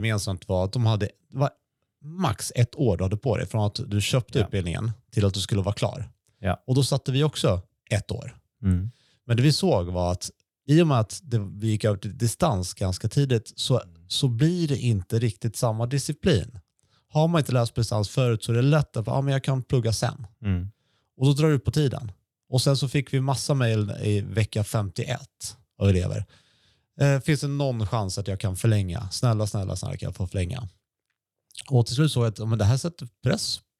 var att de hade max ett år hade på dig från att du köpte ja. utbildningen till att du skulle vara klar. Ja. Och Då satte vi också ett år. Mm. Men det vi såg var att i och med att det, vi gick ut i distans ganska tidigt så, så blir det inte riktigt samma disciplin. Har man inte läst på distans förut så är det lätt att ja, men jag kan plugga sen. Mm. Och då drar du ut på tiden. Och sen så fick vi massa mejl i vecka 51 av elever. Eh, finns det någon chans att jag kan förlänga? Snälla, snälla, snälla kan jag få förlänga? Och till slut såg jag att ja, men det här sätter press